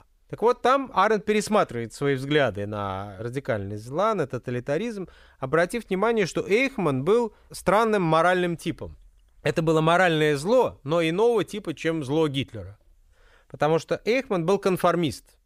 Так вот, там Арен пересматривает свои взгляды на радикальность зла, на тоталитаризм, обратив внимание, что Эйхман был странным моральным типом. Это было моральное зло, но иного типа, чем зло Гитлера. Потому что Эйхман был конформист.